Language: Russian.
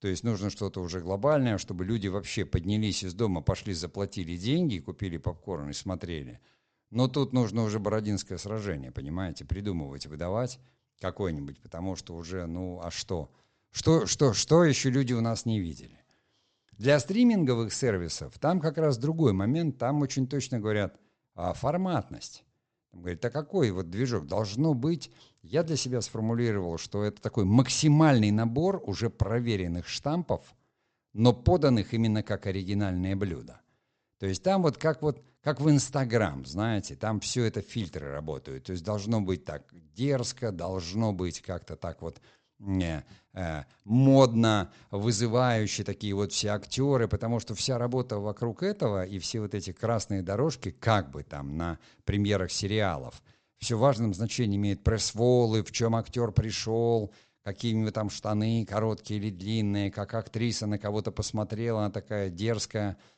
есть нужно что-то уже глобальное, чтобы люди вообще поднялись из дома, пошли, заплатили деньги, купили попкорн и смотрели. Но тут нужно уже бородинское сражение, понимаете, придумывать, выдавать какое-нибудь, потому что уже, ну а что, что, что, что еще люди у нас не видели? Для стриминговых сервисов там как раз другой момент, там очень точно говорят форматность. Он говорит, а какой вот движок должно быть? Я для себя сформулировал, что это такой максимальный набор уже проверенных штампов, но поданных именно как оригинальное блюдо. То есть там вот как вот как в Инстаграм, знаете, там все это фильтры работают. То есть должно быть так дерзко, должно быть как-то так вот не, э, модно вызывающие такие вот все актеры, потому что вся работа вокруг этого и все вот эти красные дорожки, как бы там на премьерах сериалов, все важным значением имеет пресс-волы, в чем актер пришел, какие там штаны, короткие или длинные, как актриса на кого-то посмотрела, она такая дерзкая,